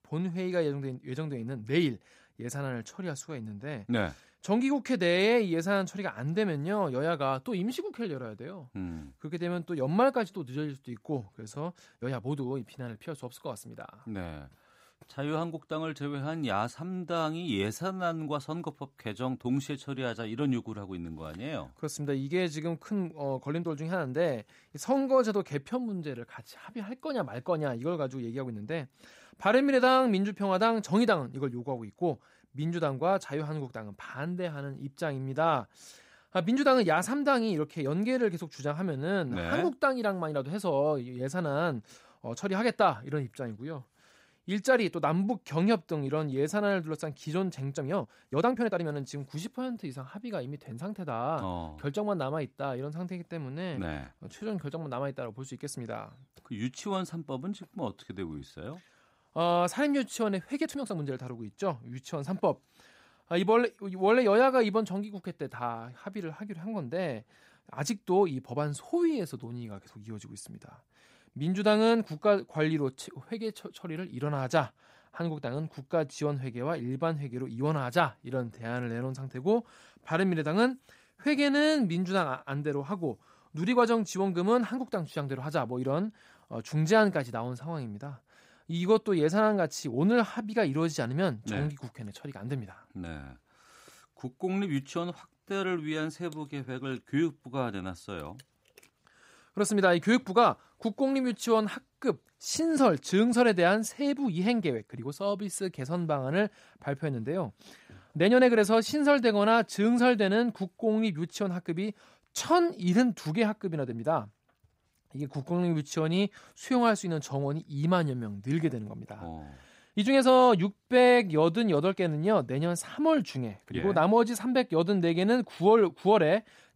본회의가 예정되어 있는 내일 예산안을 처리할 수가 있는데 네. 정기국회 내에 예산안 처리가 안 되면요. 여야가 또 임시국회를 열어야 돼요. 음. 그렇게 되면 또 연말까지 또 늦어질 수도 있고 그래서 여야 모두 이 비난을 피할 수 없을 것 같습니다. 네. 자유한국당을 제외한 야삼당이 예산안과 선거법 개정 동시에 처리하자 이런 요구를 하고 있는 거 아니에요? 그렇습니다. 이게 지금 큰 걸림돌 중 하나인데, 선거제도 개편 문제를 같이 합의할 거냐 말 거냐 이걸 가지고 얘기하고 있는데, 바른미래당, 민주평화당, 정의당은 이걸 요구하고 있고, 민주당과 자유한국당은 반대하는 입장입니다. 민주당은 야삼당이 이렇게 연계를 계속 주장하면은, 네. 한국당이랑만이라도 해서 예산안 처리하겠다 이런 입장이고요. 일자리 또 남북 경협 등 이런 예산안을 둘러싼 기존 쟁점이요. 여당 편에 따르면은 지금 90% 이상 합의가 이미 된 상태다. 어. 결정만 남아 있다 이런 상태이기 때문에 네. 최종 결정만 남아 있다라고 볼수 있겠습니다. 그 유치원 3법은 지금 어떻게 되고 있어요? 사립 어, 유치원의 회계 투명성 문제를 다루고 있죠. 유치원 3법이 아, 원래, 원래 여야가 이번 정기국회 때다 합의를 하기로 한 건데 아직도 이 법안 소위에서 논의가 계속 이어지고 있습니다. 민주당은 국가 관리로 회계 처리를 일원화하자 한국당은 국가지원회계와 일반회계로 이원화하자 이런 대안을 내놓은 상태고 바른미래당은 회계는 민주당 안대로 하고 누리과정 지원금은 한국당 주장대로 하자 뭐 이런 중재안까지 나온 상황입니다 이것도 예산안 같이 오늘 합의가 이루어지지 않으면 정기국회는 네. 처리가 안 됩니다 네. 국공립유치원 확대를 위한 세부계획을 교육부가 내놨어요. 그렇습니다. 이 교육부가 국공립유치원 학급 신설, 증설에 대한 세부 이행 계획, 그리고 서비스 개선 방안을 발표했는데요. 내년에 그래서 신설되거나 증설되는 국공립유치원 학급이 1072개 학급이나 됩니다. 이게 국공립유치원이 수용할 수 있는 정원이 2만여 명 늘게 되는 겁니다. 오. 이 중에서 688개는요, 내년 3월 중에, 그리고 예. 나머지 384개는 9월, 9월에